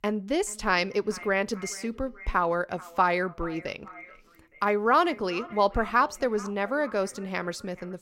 and this time it was granted the superpower of fire breathing. Ironically, while perhaps there was never a ghost in Hammersmith in the